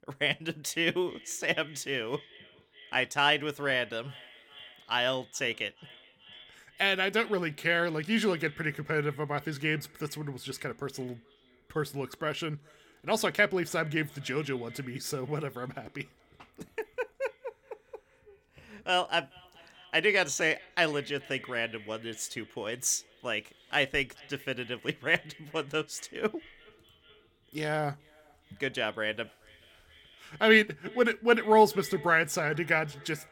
Random two, Sam two. I tied with Random. I'll take it. And I don't really care. Like usually I get pretty competitive about these games, but this one was just kind of personal, personal expression. And also I can't believe Sam gave the JoJo one to me. So whatever, I'm happy. well, I'm. I do got to say, I legit think random won its two points. Like, I think definitively random won those two. Yeah. Good job, random. I mean, when it when it rolls, Mister Brightside, you got to just